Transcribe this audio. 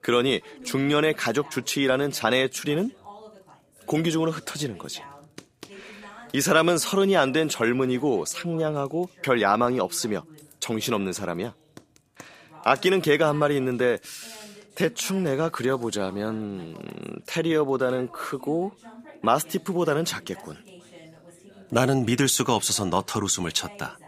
그러니 중년의 가족 주치의라는 자네의 추리는 공기 중으로 흩어지는 거지. 이 사람은 서른이 안된 젊은이고 상냥하고 별 야망이 없으며 정신없는 사람이야. 아끼는 개가 한 마리 있는데 대충 내가 그려보자면 테리어보다는 크고 마스티프보다는 작겠군. 나는 믿을 수가 없어서 너털 웃음을 쳤다.